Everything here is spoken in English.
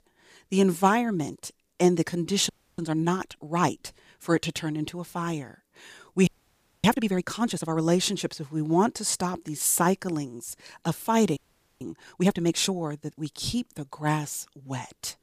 the environment is and the conditions are not right for it to turn into a fire. We have to be very conscious of our relationships. If we want to stop these cyclings of fighting, we have to make sure that we keep the grass wet.